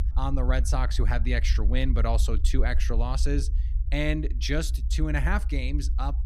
on the Red Sox, who have the extra win but also two extra losses, and just two and a half games up